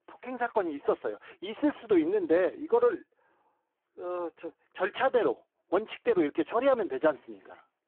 폭행 사건이 있었어요. 있을 수도 있는데 이거를 어 저, 절차대로 원칙대로 이렇게 처리하면 되지 않습니까?